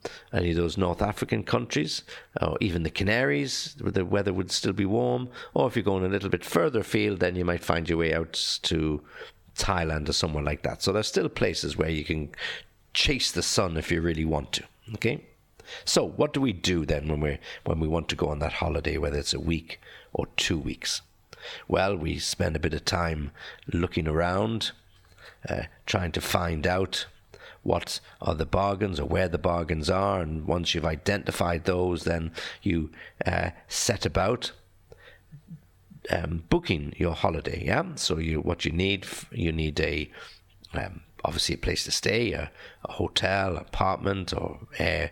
any of those North African countries, or even the Canaries, the weather would still be warm. Or if you're going a little bit further afield, then you might find your way out to Thailand or somewhere like that. So there's still places where you can chase the sun if you really want to. Okay, so what do we do then when we when we want to go on that holiday, whether it's a week or two weeks? Well, we spend a bit of time looking around, uh, trying to find out what are the bargains or where the bargains are. And once you've identified those, then you uh, set about um, booking your holiday. Yeah. So you what you need you need a um, obviously a place to stay. A, Hotel, apartment, or